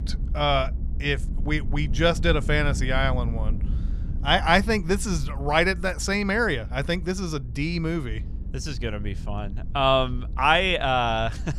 uh, if we we just did a Fantasy Island one. I, I think this is right at that same area. I think this is a D movie. This is gonna be fun. Um, I uh